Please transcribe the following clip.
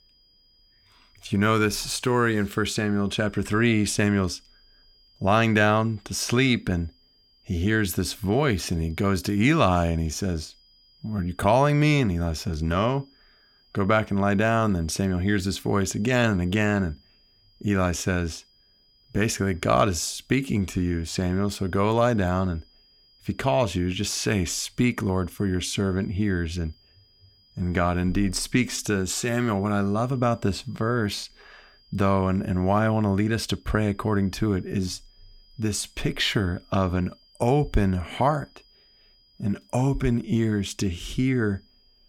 If you know this story in 1 Samuel chapter 3, Samuel's lying down to sleep and he hears this voice and he goes to Eli and he says, Are you calling me? And Eli says, No, go back and lie down. And then Samuel hears this voice again and again. And Eli says, Basically, God is speaking to you, Samuel, so go lie down. And if he calls you, just say, Speak, Lord, for your servant hears. And, and God indeed speaks to Samuel. What I love about this verse, though, and, and why I want to lead us to pray according to it, is this picture of an Open heart and open ears to hear